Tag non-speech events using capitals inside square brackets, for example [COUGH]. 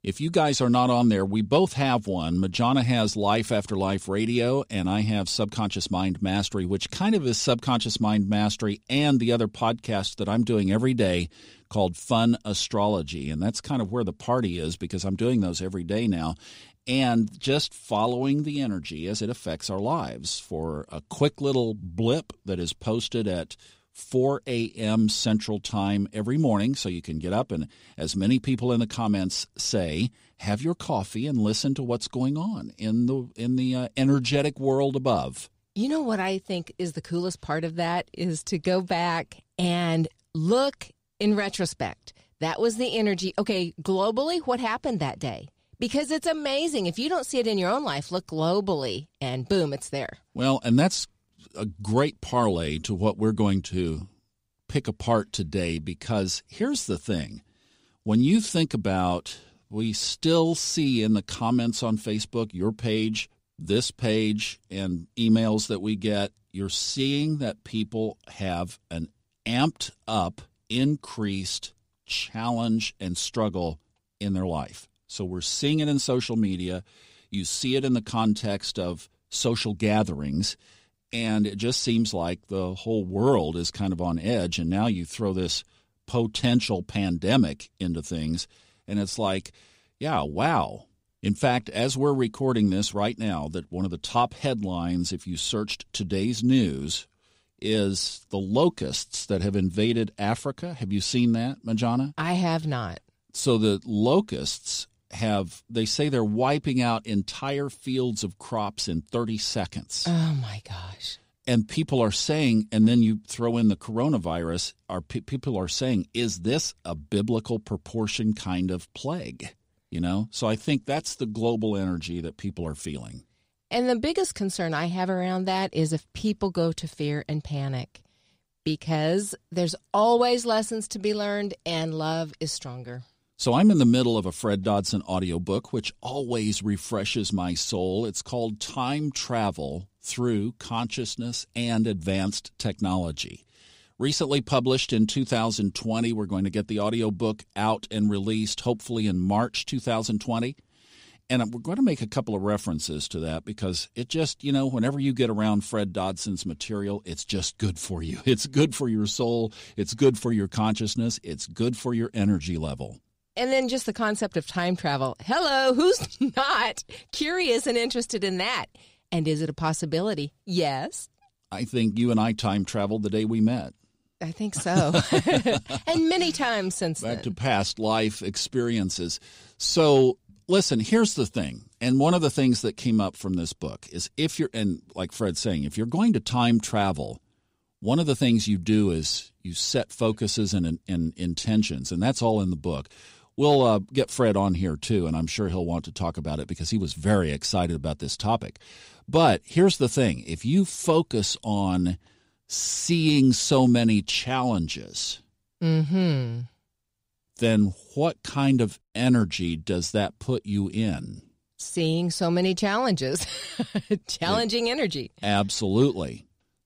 If you guys are not on there, we both have one. Majana has Life After Life Radio, and I have Subconscious Mind Mastery, which kind of is Subconscious Mind Mastery, and the other podcast that I'm doing every day called Fun Astrology. And that's kind of where the party is because I'm doing those every day now. And just following the energy as it affects our lives for a quick little blip that is posted at. 4 a.m. central time every morning so you can get up and as many people in the comments say have your coffee and listen to what's going on in the in the uh, energetic world above. You know what I think is the coolest part of that is to go back and look in retrospect. That was the energy. Okay, globally what happened that day? Because it's amazing if you don't see it in your own life look globally and boom it's there. Well, and that's a great parlay to what we're going to pick apart today because here's the thing when you think about we still see in the comments on Facebook your page this page and emails that we get you're seeing that people have an amped up increased challenge and struggle in their life so we're seeing it in social media you see it in the context of social gatherings and it just seems like the whole world is kind of on edge. And now you throw this potential pandemic into things. And it's like, yeah, wow. In fact, as we're recording this right now, that one of the top headlines, if you searched today's news, is the locusts that have invaded Africa. Have you seen that, Majana? I have not. So the locusts have they say they're wiping out entire fields of crops in 30 seconds. Oh my gosh. And people are saying and then you throw in the coronavirus are p- people are saying is this a biblical proportion kind of plague, you know? So I think that's the global energy that people are feeling. And the biggest concern I have around that is if people go to fear and panic because there's always lessons to be learned and love is stronger. So, I'm in the middle of a Fred Dodson audiobook, which always refreshes my soul. It's called Time Travel Through Consciousness and Advanced Technology. Recently published in 2020. We're going to get the audiobook out and released hopefully in March 2020. And we're going to make a couple of references to that because it just, you know, whenever you get around Fred Dodson's material, it's just good for you. It's good for your soul, it's good for your consciousness, it's good for your energy level. And then just the concept of time travel. Hello, who's not curious and interested in that? And is it a possibility? Yes. I think you and I time traveled the day we met. I think so. [LAUGHS] [LAUGHS] and many times since Back then. Back to past life experiences. So, listen, here's the thing. And one of the things that came up from this book is if you're, and like Fred's saying, if you're going to time travel, one of the things you do is you set focuses and, and intentions. And that's all in the book. We'll uh, get Fred on here too, and I'm sure he'll want to talk about it because he was very excited about this topic. But here's the thing if you focus on seeing so many challenges, mm-hmm. then what kind of energy does that put you in? Seeing so many challenges, [LAUGHS] challenging yeah. energy. Absolutely.